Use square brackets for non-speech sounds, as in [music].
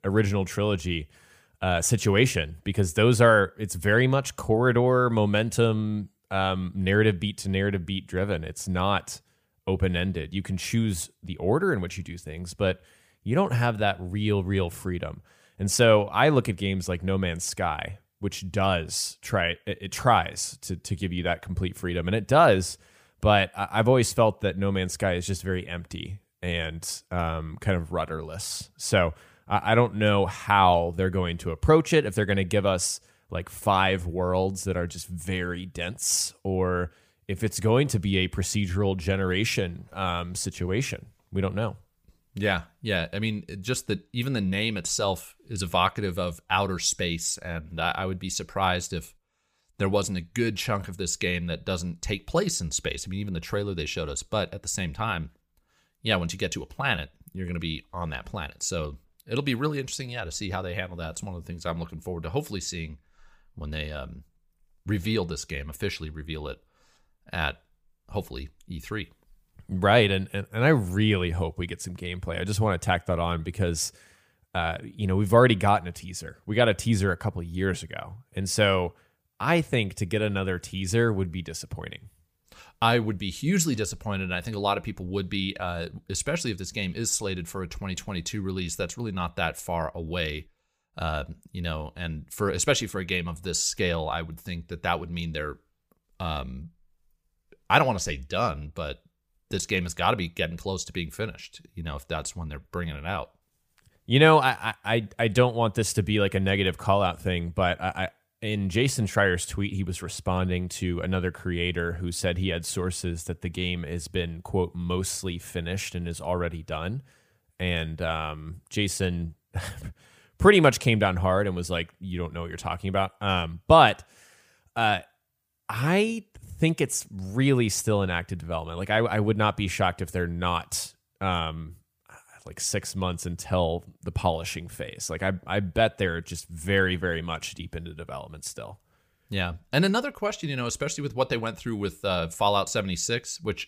original trilogy uh, situation because those are—it's very much corridor momentum um, narrative beat to narrative beat driven. It's not. Open ended. You can choose the order in which you do things, but you don't have that real, real freedom. And so I look at games like No Man's Sky, which does try, it tries to, to give you that complete freedom and it does. But I've always felt that No Man's Sky is just very empty and um, kind of rudderless. So I don't know how they're going to approach it, if they're going to give us like five worlds that are just very dense or if it's going to be a procedural generation um, situation, we don't know. Yeah, yeah. I mean, just that even the name itself is evocative of outer space. And I, I would be surprised if there wasn't a good chunk of this game that doesn't take place in space. I mean, even the trailer they showed us, but at the same time, yeah, once you get to a planet, you're going to be on that planet. So it'll be really interesting, yeah, to see how they handle that. It's one of the things I'm looking forward to hopefully seeing when they um, reveal this game, officially reveal it at hopefully e3. Right and, and and I really hope we get some gameplay. I just want to tack that on because uh you know, we've already gotten a teaser. We got a teaser a couple of years ago. And so I think to get another teaser would be disappointing. I would be hugely disappointed and I think a lot of people would be uh especially if this game is slated for a 2022 release that's really not that far away. Uh, you know, and for especially for a game of this scale, I would think that that would mean they're um I don't want to say done, but this game has got to be getting close to being finished. You know, if that's when they're bringing it out. You know, I I, I don't want this to be like a negative call out thing, but I, I in Jason Schreier's tweet, he was responding to another creator who said he had sources that the game has been, quote, mostly finished and is already done. And um, Jason [laughs] pretty much came down hard and was like, you don't know what you're talking about. Um, but uh, I think it's really still in active development like I, I would not be shocked if they're not um, like six months until the polishing phase like I, I bet they're just very very much deep into development still yeah and another question you know especially with what they went through with uh, fallout 76 which